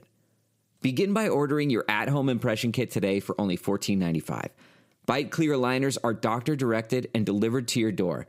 begin by ordering your at-home impression kit today for only $14.95 bite clear aligners are doctor directed and delivered to your door